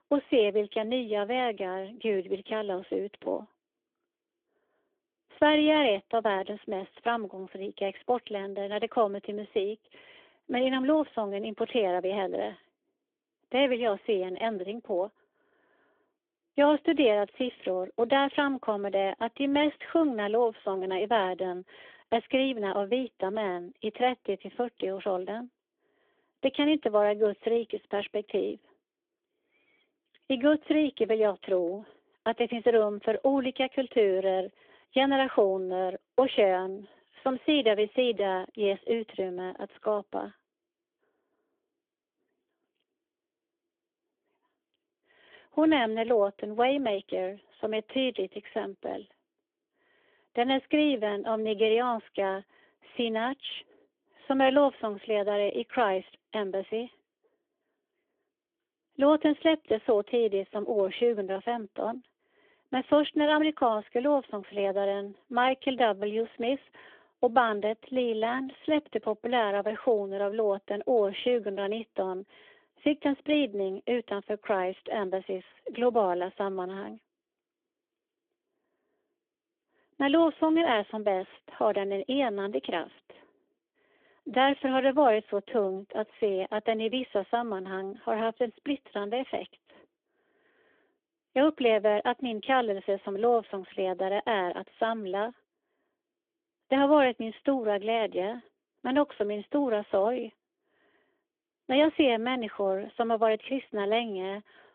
och se vilka nya vägar Gud vill kalla oss ut på. Sverige är ett av världens mest framgångsrika exportländer när det kommer till musik, men inom lovsången importerar vi hellre. Det vill jag se en ändring på. Jag har studerat siffror och där framkommer det att de mest sjungna lovsångerna i världen är skrivna av vita män i 30-40-årsåldern. Det kan inte vara Guds rikes perspektiv. I Guds rike vill jag tro att det finns rum för olika kulturer, generationer och kön som sida vid sida ges utrymme att skapa. Hon nämner låten Waymaker som är ett tydligt exempel. Den är skriven av nigerianska Sinac som är lovsångsledare i Christ Embassy. Låten släpptes så tidigt som år 2015 men först när amerikanska lovsångsledaren Michael W Smith och bandet Leland släppte populära versioner av låten år 2019 fick den spridning utanför Christ Embassys globala sammanhang. När lovsånger är som bäst har den en enande kraft. Därför har det varit så tungt att se att den i vissa sammanhang har haft en splittrande effekt. Jag upplever att min kallelse som lovsångsledare är att samla. Det har varit min stora glädje, men också min stora sorg när jag ser människor som har varit kristna länge